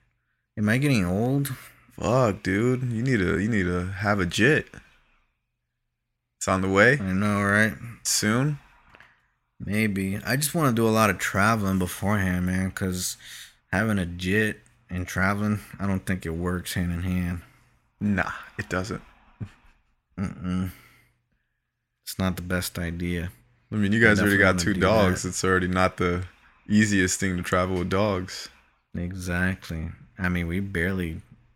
Am I getting old? Fuck, dude. You need to a have a jit. It's on the way. I know, right? Soon? Maybe. I just want to do a lot of traveling beforehand, man, because having a jit and traveling, I don't think it works hand in hand. Nah, it doesn't. Mm-mm. It's not the best idea. I mean, you guys already got two do dogs. That. It's already not the easiest thing to travel with dogs. Exactly. I mean, we barely